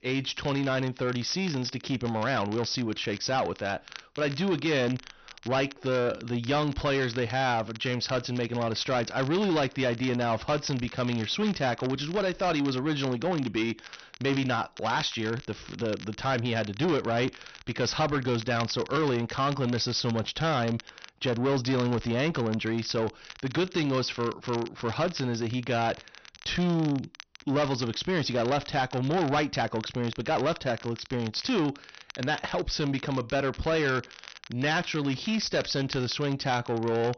age twenty nine and thirty seasons to keep him around. We'll see what shakes out with that. But I do again, like the the young players they have James Hudson making a lot of strides. I really like the idea now of Hudson becoming your swing tackle, which is what I thought he was originally going to be, maybe not last year, the the the time he had to do it, right? because Hubbard goes down so early and Conklin misses so much time jed wills dealing with the ankle injury so the good thing was for for for hudson is that he got two levels of experience he got left tackle more right tackle experience but got left tackle experience too and that helps him become a better player naturally he steps into the swing tackle role